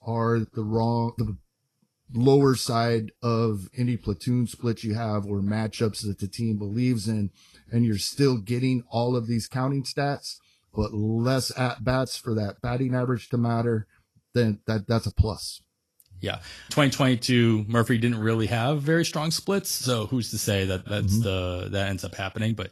are the wrong the lower side of any platoon splits you have or matchups that the team believes in, and you're still getting all of these counting stats, but less at bats for that batting average to matter, then that that's a plus. Yeah, twenty twenty two Murphy didn't really have very strong splits, so who's to say that that's mm-hmm. the that ends up happening? But